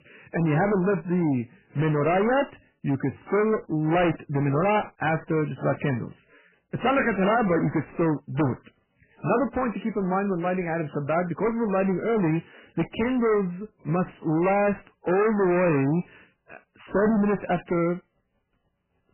and you haven't lit the menorah yet, you could still light the menorah after the Shabbat candles. It's not like a tera, but you could still do it. Another point to keep in mind when lighting Adam Shabbat, because we're lighting early, the candles must last all the way 30 minutes after